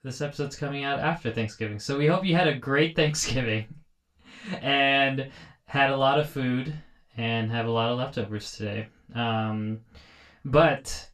this episode's coming out after Thanksgiving. So we hope you had a great Thanksgiving and had a lot of food and have a lot of leftovers today um, but